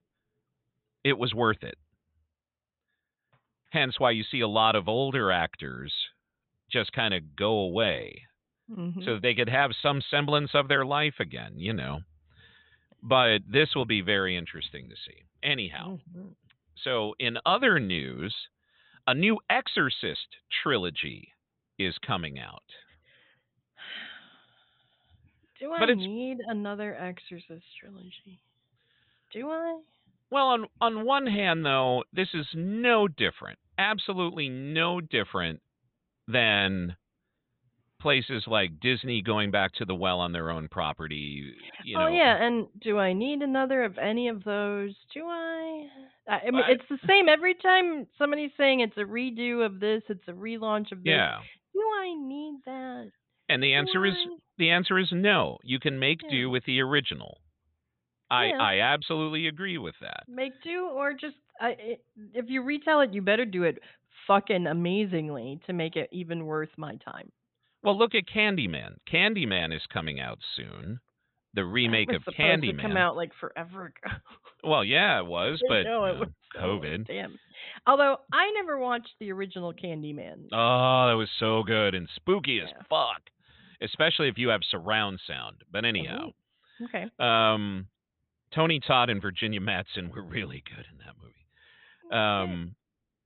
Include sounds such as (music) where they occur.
it was worth it. Hence, why you see a lot of older actors just kind of go away. Mm-hmm. So that they could have some semblance of their life again, you know. But this will be very interesting to see. Anyhow. Mm-hmm. So in other news, a new Exorcist trilogy is coming out. Do I need another Exorcist trilogy? Do I? Well, on on one hand, though, this is no different. Absolutely no different than. Places like Disney going back to the well on their own property. You know. Oh yeah, and do I need another of any of those? Do I? I, mean, I... It's the same (laughs) every time. Somebody's saying it's a redo of this. It's a relaunch of this. Yeah. Do I need that? And the do answer I... is the answer is no. You can make yeah. do with the original. I yeah. I absolutely agree with that. Make do or just I, if you retell it, you better do it fucking amazingly to make it even worth my time. Well, look at Candyman. Candyman is coming out soon. The remake was of Candyman to come out like forever ago. (laughs) well, yeah, it was, I didn't but know it you know, was COVID. COVID. Damn. Although I never watched the original Candyman. Oh, that was so good and spooky yeah. as fuck. Especially if you have surround sound. But anyhow, mm-hmm. okay. Um, Tony Todd and Virginia Mattson were really good in that movie. Okay. Um.